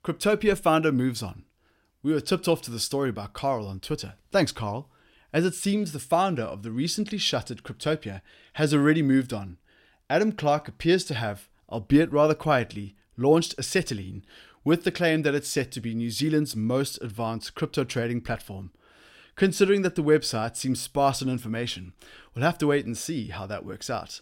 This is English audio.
Cryptopia founder moves on. We were tipped off to the story by Carl on Twitter. Thanks, Carl. As it seems, the founder of the recently shuttered Cryptopia has already moved on. Adam Clark appears to have, albeit rather quietly, launched Acetylene with the claim that it's set to be New Zealand's most advanced crypto trading platform. Considering that the website seems sparse on information, we'll have to wait and see how that works out.